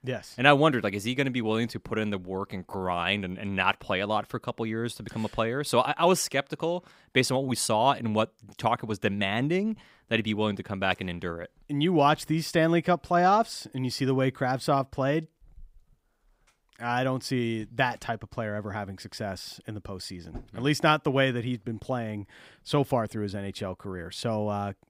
Yes, and I wondered like, is he going to be willing to put in the work and grind and, and not play a lot for a couple years to become a player? So I, I was skeptical based on what we saw and what Talker was demanding that he'd be willing to come back and endure it. And you watch these Stanley Cup playoffs, and you see the way Kravtsov played. I don't see that type of player ever having success in the postseason, mm-hmm. at least not the way that he's been playing so far through his NHL career. So, uh,